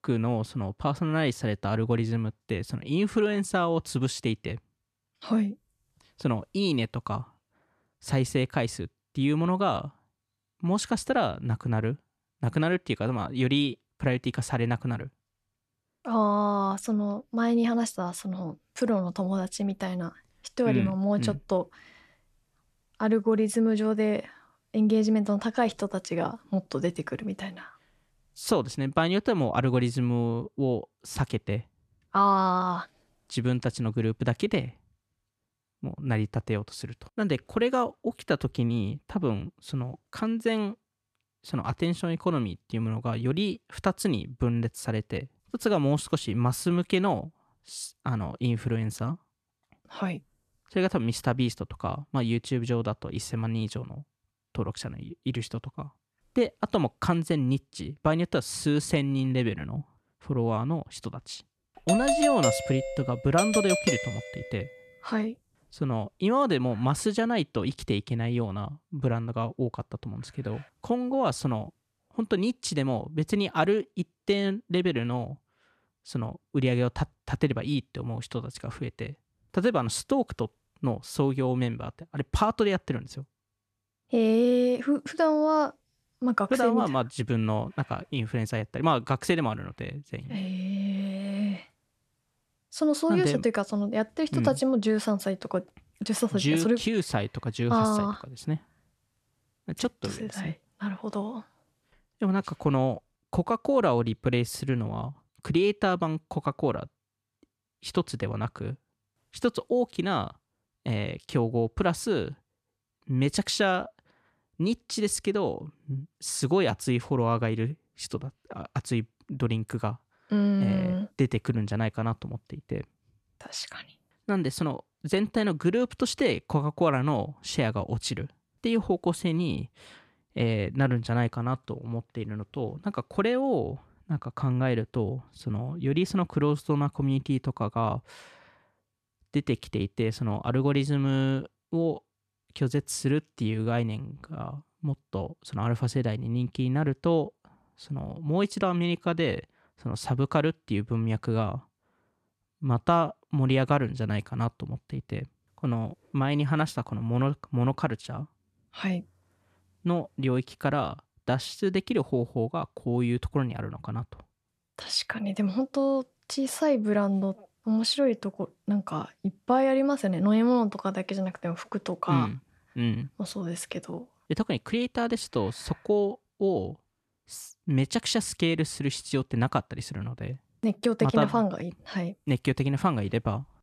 の,そのパーソナライズされたアルゴリズムってそのインフルエンサーを潰していて、はい、そのいいねとか再生回数っていうもものがなかなかなああその前に話したそのプロの友達みたいな人よりももうちょっとアルゴリズム上でエンゲージメントの高い人たちがもっと出てくるみたいな、うんうん、そうですね場合によってはもうアルゴリズムを避けてあ自分たちのグループだけで。もう成り立てようととするとなんでこれが起きた時に多分その完全そのアテンションエコノミーっていうものがより2つに分裂されて1つがもう少しマス向けの,あのインフルエンサーはいそれが多分ミスタービーストとか、まあ、YouTube 上だと1000万人以上の登録者のいる人とかであとも完全ニッチ場合によっては数千人レベルのフォロワー,ーの人たち同じようなスプリットがブランドで起きると思っていてはいその今までもマスじゃないと生きていけないようなブランドが多かったと思うんですけど今後はその本当にッチでも別にある一点レベルの,その売り上げを立てればいいって思う人たちが増えて例えばあのストークとの創業メンバーってあれパートでやっふるんですよ普段は学自分のなんかインフルエンサーやったりまあ学生でもあるので全員。その創業者というかそのやってる人たちも13歳とか、うん、19歳とか18歳とかですねちょっとで,す、ね、なるほどでもなんかこのコカ・コーラをリプレイするのはクリエイター版コカ・コーラ一つではなく一つ大きな、えー、競合プラスめちゃくちゃニッチですけどすごい熱いフォロワーがいる人だあ熱いドリンクが。えー、出てくるんじゃないいかかななと思っていて確かになんでその全体のグループとしてコカ・コーラのシェアが落ちるっていう方向性に、えー、なるんじゃないかなと思っているのとなんかこれをなんか考えるとそのよりそのクローズドなコミュニティとかが出てきていてそのアルゴリズムを拒絶するっていう概念がもっとそのアルファ世代に人気になるとそのもう一度アメリカでそのサブカルっていう文脈がまた盛り上がるんじゃないかなと思っていてこの前に話したこのモノ,モノカルチャーの領域から脱出できる方法がこういうところにあるのかなと確かにでも本当小さいブランド面白いところなんかいっぱいありますよね飲み物とかだけじゃなくて服とかもそうですけど。うんうん、で特にクリエイターですとそこをめちゃくちゃゃくスケールすするる必要っってなかったりするので熱狂的なファンがいれば、は